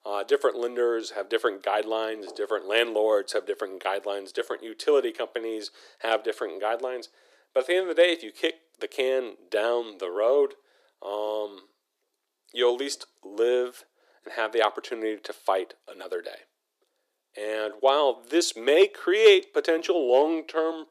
Uh, different lenders have different guidelines. Different landlords have different guidelines. Different utility companies have different guidelines. But at the end of the day, if you kick the can down the road, um. You'll at least live and have the opportunity to fight another day. And while this may create potential long term